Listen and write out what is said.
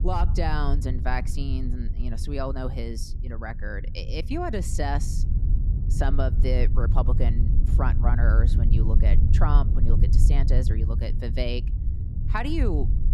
lockdowns and vaccines and you know, so we all know his, you know, record. If you had assess some of the Republican front runners when you look at Trump, when you look at DeSantis or you look at Vivek, how do you